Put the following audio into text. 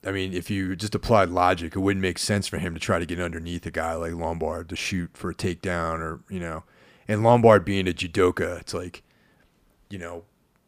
i mean if you just applied logic it wouldn't make sense for him to try to get underneath a guy like lombard to shoot for a takedown or you know and lombard being a judoka it's like you know